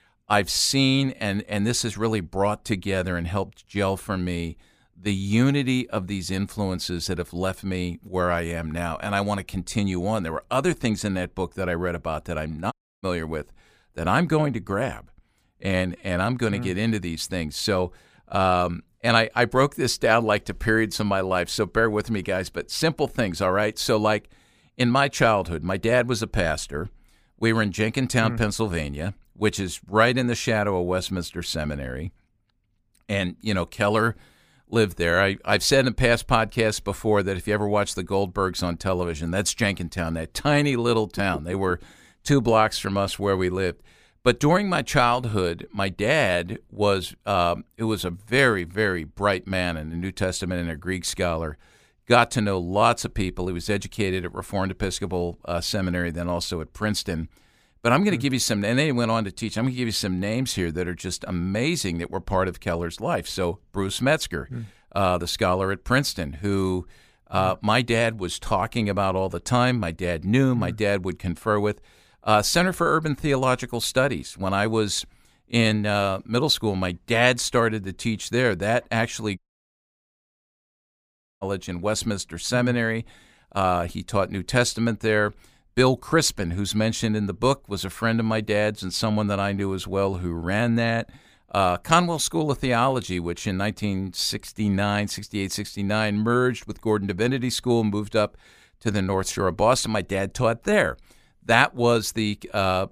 I've seen, and, and this has really brought together and helped gel for me the unity of these influences that have left me where I am now. And I want to continue on. There were other things in that book that I read about that I'm not familiar with that I'm going to grab and and i'm going to get into these things so um, and I, I broke this down like to periods of my life so bear with me guys but simple things all right so like in my childhood my dad was a pastor we were in jenkintown mm-hmm. pennsylvania which is right in the shadow of westminster seminary and you know keller lived there I, i've said in past podcasts before that if you ever watch the goldbergs on television that's jenkintown that tiny little town they were two blocks from us where we lived but during my childhood, my dad was uh, it was a very, very bright man in the New Testament and a Greek scholar. Got to know lots of people. He was educated at Reformed Episcopal uh, Seminary, then also at Princeton. But I'm going to mm-hmm. give you some, and then he went on to teach. I'm going to give you some names here that are just amazing that were part of Keller's life. So Bruce Metzger, mm-hmm. uh, the scholar at Princeton, who uh, my dad was talking about all the time. My dad knew, mm-hmm. my dad would confer with. Uh, Center for Urban Theological Studies. When I was in uh, middle school, my dad started to teach there. That actually College and Westminster Seminary. Uh, he taught New Testament there. Bill Crispin, who's mentioned in the book, was a friend of my dad's and someone that I knew as well who ran that. Uh, Conwell School of Theology, which in 1969, 68, 69 merged with Gordon Divinity School and moved up to the North Shore of Boston. My dad taught there. That was the uh,